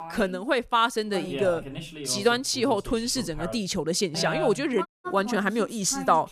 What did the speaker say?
可能会发生的一个极端气候，吞噬整个地球的现象。因为我觉得人完全还没有意识到